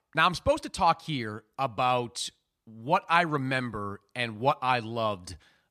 Now I'm supposed to talk here about. What I remember and what I loved